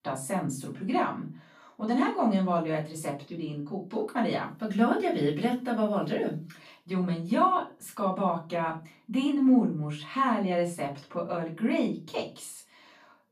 sensorprogram. Och den här gången valde jag ett recept ur din kokbok Maria. Vad glad jag blir! Berätta, vad valde du? Jo, men jag ska baka din mormors härliga recept på Earl Grey-kex.